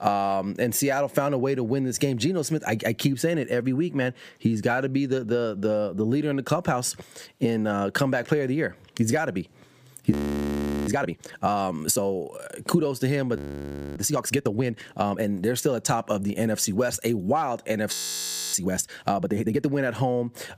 um, and Seattle found a way to win this game. Geno Smith, I, I keep saying it every week, man. He's got to be the the the the leader in the clubhouse, in uh, comeback player of the year. He's got to be, he's got to be. Um, so kudos to him. But the Seahawks get the win. Um, and they're still top of the nfc west a wild nfc west uh, but they, they get the win at home uh,